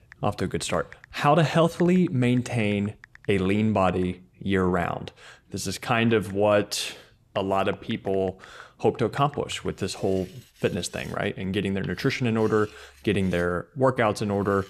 off to a good start how to healthily maintain a lean body year round this is kind of what a lot of people hope to accomplish with this whole fitness thing right and getting their nutrition in order getting their workouts in order